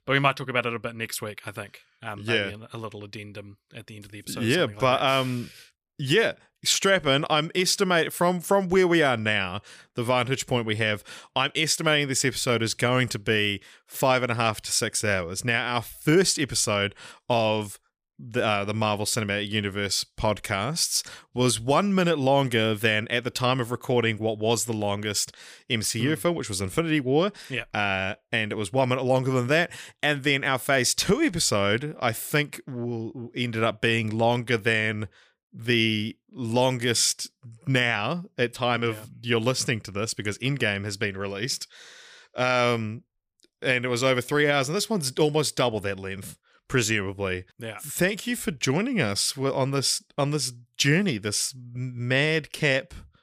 but we might talk about it a bit next week i think um maybe yeah a little addendum at the end of the episode yeah like but that. um yeah, strapping. I'm estimating from from where we are now, the vantage point we have. I'm estimating this episode is going to be five and a half to six hours. Now, our first episode of the uh, the Marvel Cinematic Universe podcasts was one minute longer than at the time of recording. What was the longest MCU mm. film, which was Infinity War? Yeah, uh, and it was one minute longer than that. And then our phase two episode, I think, will ended up being longer than the longest now at time of yeah. you're listening to this because endgame has been released um and it was over three hours and this one's almost double that length presumably yeah thank you for joining us on this on this journey this mad cap